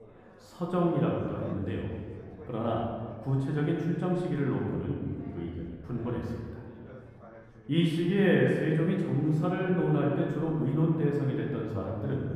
서정이라고도 했는데요 그러나 구체적인 출정시기를 놓고는 의견이 분분했습니다 이 시기에 세종이 정사를 논할 때 주로 의논 대상이 됐던 사람들은